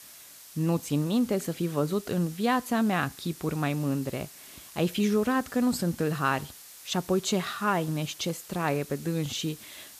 Nu țin minte să fi văzut în viața mea chipuri mai mândre. Ai fi jurat că nu sunt tâlhari. Și apoi ce haine și ce straie pe dâns și